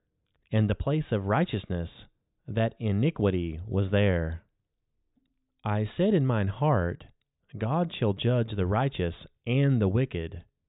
and the place of righteousness, that iniquity was there. I said in mine heart, God shall judge the righteous and the wicked